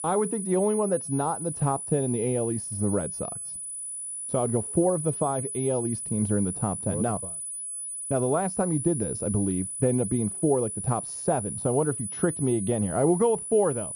I would think the only one that's not in the top ten In the AL East is the Red Sox So I'd go four of the five AL East teams Are in the top ten now, five. now the last time you did this I believe They ended up being four like the top seven So I wonder if you tricked me again here I will go with four